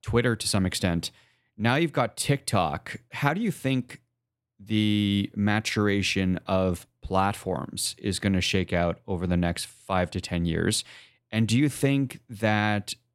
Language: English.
Twitter to some extent. Now you've got TikTok. How do you think the maturation of platforms is going to shake out over the next 5 to 10 years? And do you think that